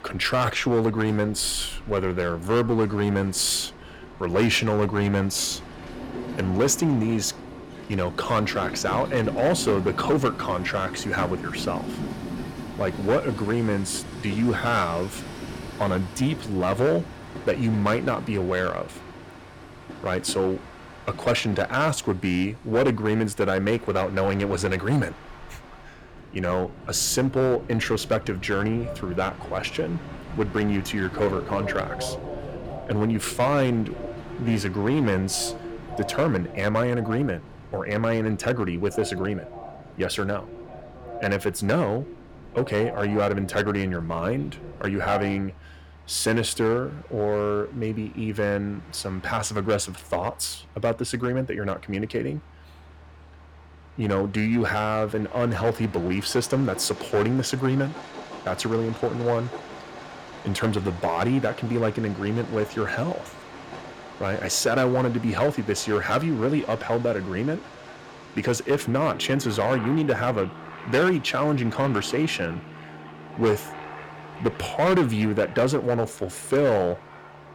contractual agreements, whether they're verbal agreements relational agreements and listing these you know contracts out and also the covert contracts you have with yourself like what agreements do you have on a deep level that you might not be aware of right so a question to ask would be what agreements did i make without knowing it was an agreement you know a simple introspective journey through that question would bring you to your covert contracts and when you find these agreements, determine Am I in agreement or am I in integrity with this agreement? Yes or no? And if it's no, okay, are you out of integrity in your mind? Are you having sinister or maybe even some passive aggressive thoughts about this agreement that you're not communicating? You know, do you have an unhealthy belief system that's supporting this agreement? That's a really important one. In terms of the body, that can be like an agreement with your health, right? I said I wanted to be healthy this year. Have you really upheld that agreement? Because if not, chances are you need to have a very challenging conversation with the part of you that doesn't want to fulfill